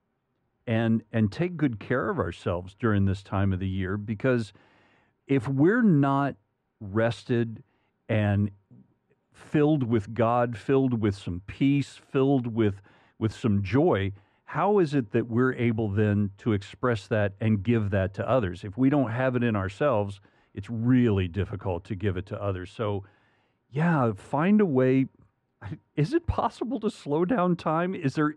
and and take good care of ourselves during this time of the year because if we're not rested and filled with God, filled with some peace, filled with, with some joy how is it that we're able then to express that and give that to others if we don't have it in ourselves it's really difficult to give it to others so yeah find a way is it possible to slow down time is there